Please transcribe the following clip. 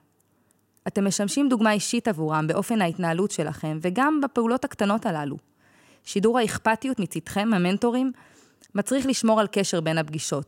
אתם משמשים דוגמה אישית עבורם באופן ההתנהלות שלכם וגם בפעולות הקטנות הללו. שידור האכפתיות מצדכם, המנטורים, מצריך לשמור על קשר בין